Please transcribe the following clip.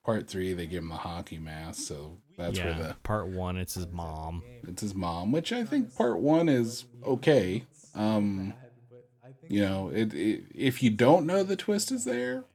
part three, they give him the hockey mask, so that's yeah, where the part one, it's his mom, it's his mom, which I think part one is okay. Um, you know, it, it if you don't know the twist is there,